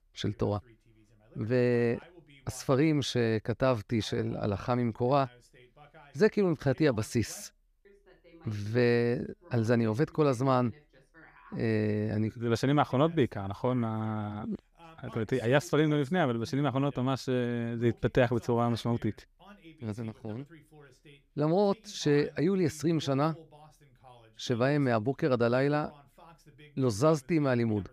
של תורה. והספרים שכתבתי של הלכה ממקורה, זה כאילו מבחינתי הבסיס. ועל זה אני עובד כל הזמן. זה בשנים האחרונות בעיקר, נכון? היה ספרים גם לפני, אבל בשנים האחרונות ממש זה התפתח בצורה משמעותית. זה נכון. למרות שהיו לי 20 שנה שבהם מהבוקר עד הלילה לא זזתי מהלימוד.